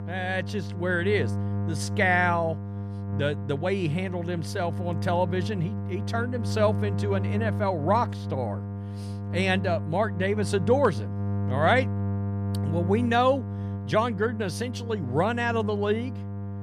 That's uh, just where it is. The scowl. The, the way he handled himself on television, he he turned himself into an NFL rock star, and uh, Mark Davis adores him. All right. Well, we know John Gurdon essentially run out of the league